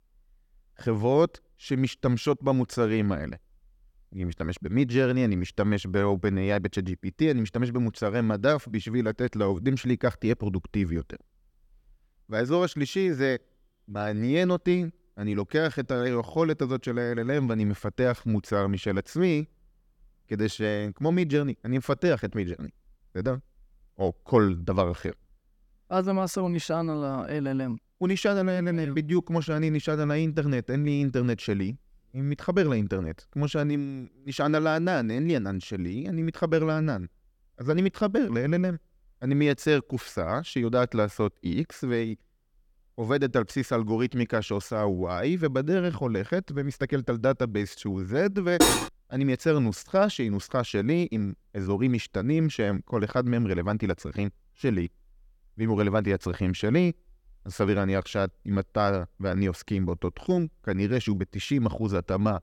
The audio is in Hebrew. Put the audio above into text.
חברות שמשתמשות במוצרים האלה. אני משתמש ב meat אני משתמש ב AI, בצ'אט GPT, אני משתמש במוצרי מדף בשביל לתת לעובדים שלי כך תהיה פרודוקטיבי יותר. והאזור השלישי זה מעניין אותי, אני לוקח את היכולת הזאת של ה-LLM ואני מפתח מוצר משל עצמי. כדי ש... כמו מידג'רני, אני מפתח את מידג'רני, בסדר? או כל דבר אחר. אז המאסר הוא נשען על ה-LLM. הוא נשען על ה-LLM, בדיוק כמו שאני נשען על האינטרנט, אין לי אינטרנט שלי, אני מתחבר לאינטרנט. כמו שאני נשען על הענן, אין לי ענן שלי, אני מתחבר לענן. אז אני מתחבר ל-LLM. אני מייצר קופסה שיודעת לעשות X, והיא עובדת על בסיס אלגוריתמיקה שעושה Y, ובדרך הולכת ומסתכלת על דאטאבייס שהוא Z, ו... אני מייצר נוסחה שהיא נוסחה שלי עם אזורים משתנים שהם כל אחד מהם רלוונטי לצרכים שלי ואם הוא רלוונטי לצרכים שלי אז סביר אני עכשיו אם אתה ואני עוסקים באותו תחום כנראה שהוא ב-90% התאמה